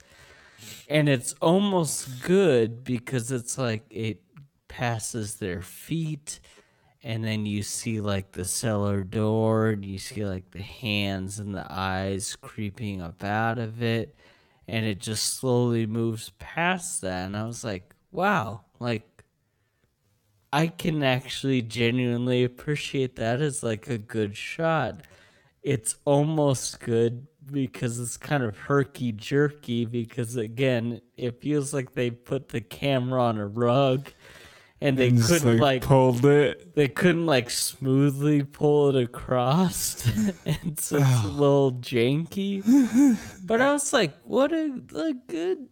And it's almost good because it's like it passes their feet. And then you see like the cellar door, and you see like the hands and the eyes creeping up out of it, and it just slowly moves past that. And I was like, "Wow, like I can actually genuinely appreciate that as like a good shot. It's almost good because it's kind of herky jerky. Because again, it feels like they put the camera on a rug, and they and couldn't just, like, like it. they couldn't like smoothly pull it across. so it's oh. a little janky. but I was like, "What a, a good!